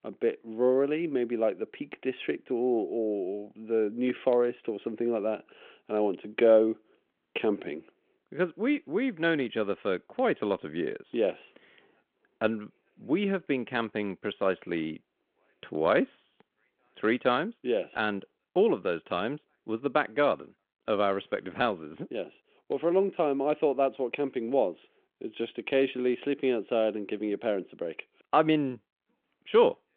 a bit rurally maybe like the peak district or, or the new forest or something like that and i want to go camping because we we've known each other for quite a lot of years yes and we have been camping precisely twice, three times. Yes. And all of those times was the back garden of our respective houses. Yes. Well, for a long time, I thought that's what camping was. It's just occasionally sleeping outside and giving your parents a break. I mean, sure,